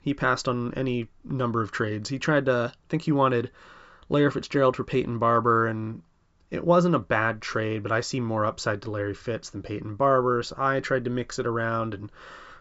He passed on any number of trades. He tried to, I think he wanted Larry Fitzgerald for Peyton Barber. And it wasn't a bad trade, but I see more upside to Larry Fitz than Peyton Barber. So I tried to mix it around and